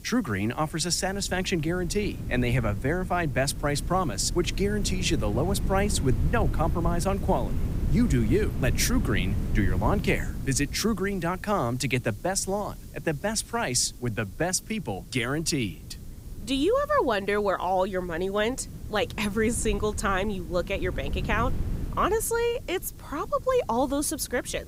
True green offers a satisfaction guarantee, and they have a verified best price promise, which guarantees you the lowest price with no compromise on quality. You do you. Let True Green do your lawn care. Visit truegreen.com to get the best lawn at the best price with the best people guaranteed. Do you ever wonder where all your money went? Like every single time you look at your bank account, honestly, it's probably all those